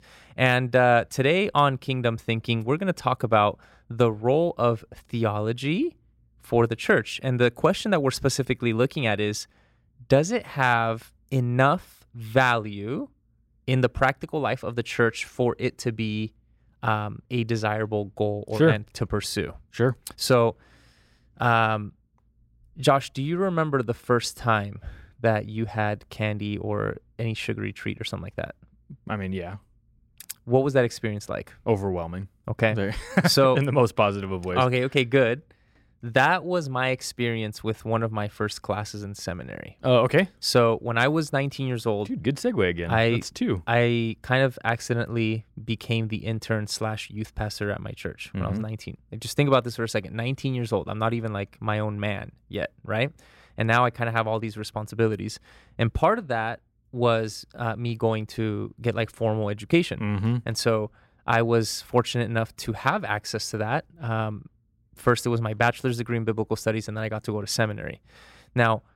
And uh, today on Kingdom Thinking, we're going to talk about the role of theology for the church and the question that we're specifically looking at is does it have enough value in the practical life of the church for it to be um, a desirable goal or sure. and to pursue sure so um, josh do you remember the first time that you had candy or any sugary treat or something like that i mean yeah what was that experience like overwhelming okay there. so in the most positive of ways okay okay good that was my experience with one of my first classes in seminary. Oh, okay. So when I was nineteen years old, dude, good segue again. it's two. I kind of accidentally became the intern slash youth pastor at my church when mm-hmm. I was nineteen. I just think about this for a second. Nineteen years old. I'm not even like my own man yet, right? And now I kind of have all these responsibilities, and part of that was uh, me going to get like formal education. Mm-hmm. And so I was fortunate enough to have access to that. Um, First, it was my bachelor's degree in biblical studies, and then I got to go to seminary. Now,